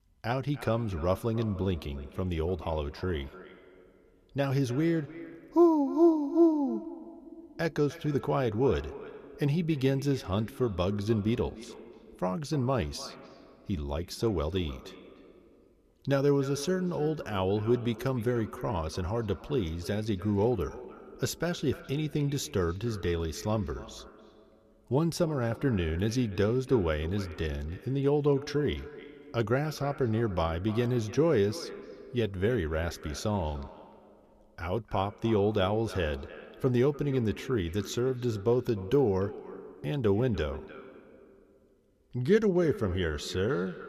out he comes ruffling and blinking from the old hollow tree now his weird hoo hoo, hoo echoes through the quiet wood and he begins his hunt for bugs and beetles frogs and mice he likes so well to eat now there was a certain old owl who had become very cross and hard to please as he grew older, especially if anything disturbed his daily slumbers. One summer afternoon, as he dozed away in his den in the old oak tree, a grasshopper nearby began his joyous, yet very raspy song. Out popped the old owl's head from the opening in the tree that served as both a door and a window. "Get away from here, sir!